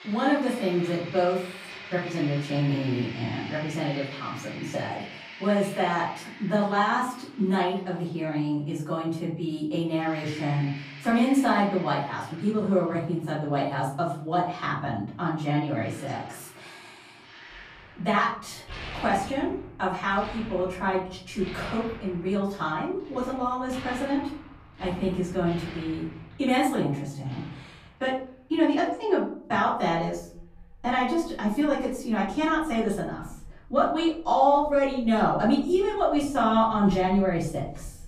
one of the things that both Representative Cheney and Representative Thompson said was that the last night of the hearing is going to be a narration from inside the White House, from people who are working inside the White House, of what happened on January six. That question of how people tried to cope in real time with a lawless president, I think, is going to be immensely interesting. But, you know, the other thing about about that, is, and I just, I feel like it's, you know, I cannot say this enough. What we already know, I mean, even what we saw on January 6th,